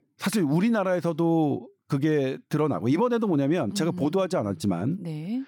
사실 우리나라에서도. 그게 드러나고 이번에도 뭐냐면 제가 음. 보도하지 않았지만 네.